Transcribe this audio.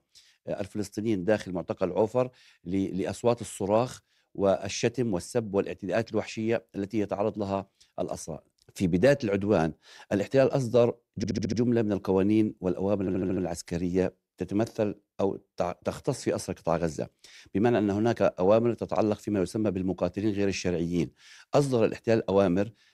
الفلسطينيين داخل معتقل عوفر لأصوات الصراخ والشتم والسب والاعتداءات الوحشيه التي يتعرض لها الاسرى. في بدايه العدوان الاحتلال اصدر جمله من القوانين والاوامر العسكريه تتمثل او تختص في اسرى قطاع غزه بمعنى ان هناك اوامر تتعلق فيما يسمى بالمقاتلين غير الشرعيين اصدر الاحتلال اوامر